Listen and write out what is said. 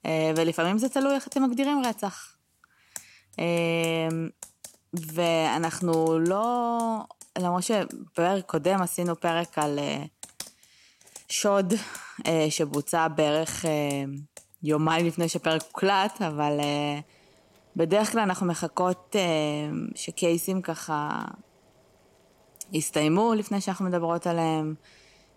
ולפעמים uh, זה תלוי איך אתם מגדירים רצח. Uh, ואנחנו לא, למרות שבפרק קודם עשינו פרק על uh, שוד uh, שבוצע בערך uh, יומיים לפני שהפרק הוקלט, אבל uh, בדרך כלל אנחנו מחכות uh, שקייסים ככה יסתיימו לפני שאנחנו מדברות עליהם,